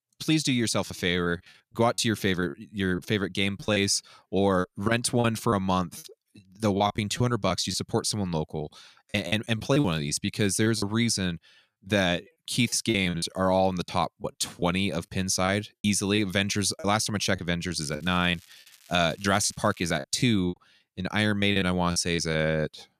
please do yourself a favor go out to your favorite your favorite game place or rent one for a month the whopping 200 bucks you support someone local and and, and play one of these because there's a reason that keith's games are all in the top what 20 of Pinside easily avengers last time i checked avengers is at nine uh jurassic park is at two And iron maiden i want to say is at